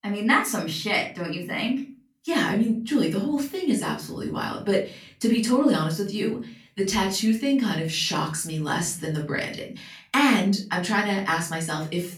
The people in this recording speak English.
I mean, that's some shit, don't you think? Yeah, I mean, Julie, the whole thing is absolutely wild. But to be totally honest with you, the tattoo thing kind of shocks me less than the branding. And I'm trying to ask myself if